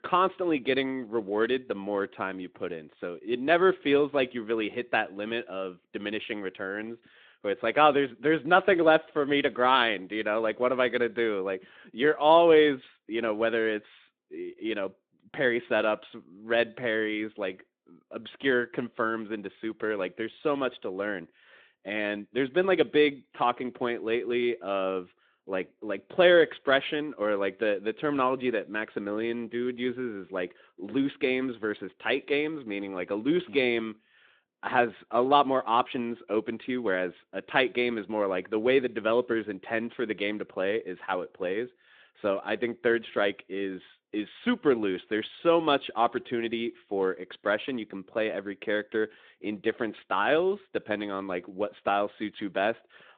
constantly getting rewarded the more time you put in. So it never feels like you really hit that limit of diminishing returns where it's like, oh there's there's nothing left for me to grind, you know, like what am I gonna do? Like you're always, you know, whether it's you know parry setups, red parries, like obscure confirms into super, like there's so much to learn. And there's been like a big talking point lately of like like player expression or like the, the terminology that Maximilian dude uses is like loose games versus tight games, meaning like a loose game has a lot more options open to you, whereas a tight game is more like the way the developers intend for the game to play is how it plays. So I think third strike is is super loose. There's so much opportunity for expression. You can play every character in different styles depending on like what style suits you best.